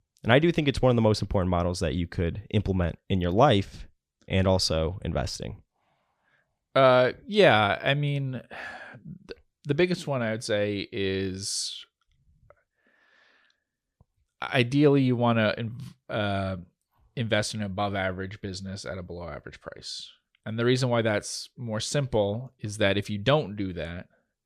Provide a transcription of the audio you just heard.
And I do think it's one of the most important models that you could implement in your life and also investing. Uh, yeah, I mean, the biggest one I would say is ideally you want to. Uh, invest in an above average business at a below average price and the reason why that's more simple is that if you don't do that